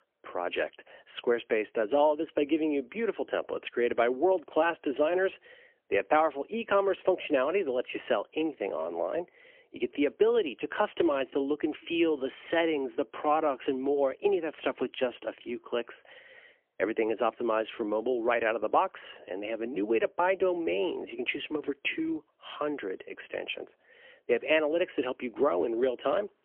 project. Squarespace does all of this by giving you beautiful templates created by world class designers. They have powerful e commerce functionality that lets you sell anything online. You get the ability to customize the look and feel, the settings, the products, and more, any of that stuff with just a few clicks. Everything is optimized for mobile right out of the box. And they have a new way to buy domains. You can choose from over 200 extensions. They have analytics that help you grow in real time,